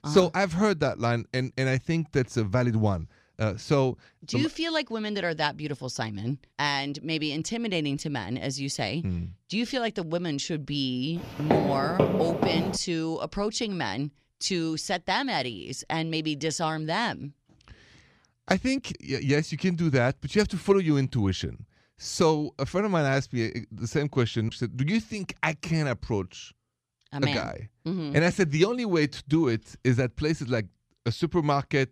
So I've heard that line, and, and I think that's a valid one. Uh, so do you um, feel like women that are that beautiful, Simon, and maybe intimidating to men, as you say, mm-hmm. do you feel like the women should be more open to approaching men to set them at ease and maybe disarm them? I think, y- yes, you can do that, but you have to follow your intuition. So a friend of mine asked me the same question. She said, "Do you think I can approach a, man. a guy?" Mm-hmm. And I said, "The only way to do it is at places like a